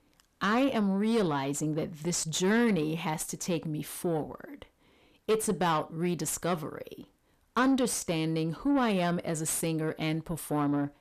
I am realizing that this journey has to take me forward. It's about rediscovery, understanding who I am as a singer and performer